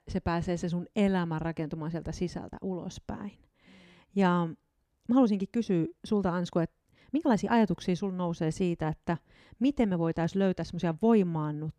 se pääsee se sun elämän rakentumaan sieltä sisältä ulospäin. Ja mä halusinkin kysyä sulta, ansku, että Minkälaisia ajatuksia sinulla nousee siitä, että miten me voitaisiin löytää semmoisia